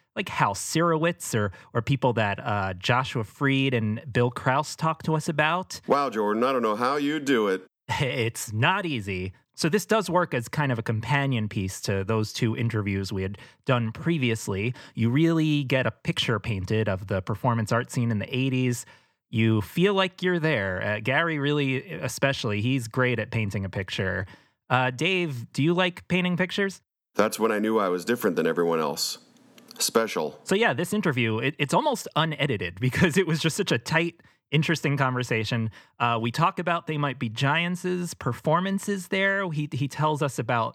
like how sirowitz or or people that uh, joshua freed and bill kraus talked to us about wow jordan i don't know how you do it it's not easy so, this does work as kind of a companion piece to those two interviews we had done previously. You really get a picture painted of the performance art scene in the 80s. You feel like you're there. Uh, Gary, really, especially, he's great at painting a picture. Uh, Dave, do you like painting pictures? That's when I knew I was different than everyone else. Special. So, yeah, this interview, it, it's almost unedited because it was just such a tight. Interesting conversation. Uh, we talk about They Might Be Giants' performances there. He, he tells us about